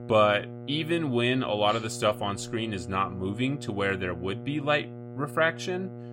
But even when a lot of the stuff on screen is not moving to where there would be light refraction,